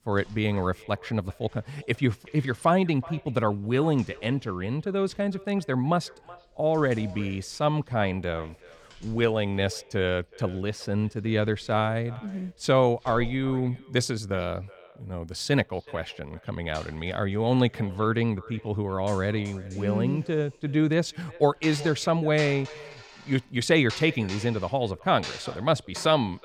for it being a reflection of the full kind con- if you if you're finding people that are willing to enter into those kinds of things there must already be some kind of willingness to, to listen to the other side mm-hmm. so are you this is the you know, the cynical question coming out in me are you only converting the people who are already willing mm-hmm. to, to do this? Or is there some way, you, you say you're taking these into the halls of Congress, so there must be some